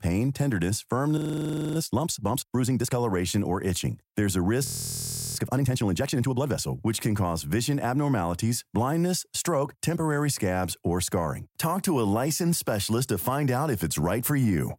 tenderness, firmness, lumps, bumps, bruising, discoloration, or itching. There's a risk of unintentional injection into a blood vessel, which can cause vision abnormalities, blindness, stroke, temporary scabs, or scarring. Talk to a licensed specialist to find out if it's right for you.